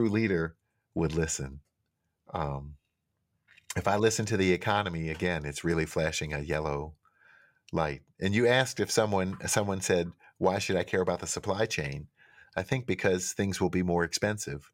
leader would listen. Um, if I listen to the economy again, it's really flashing a yellow light. And you asked if someone someone said, "Why should I care about the supply chain?" I think because things will be more expensive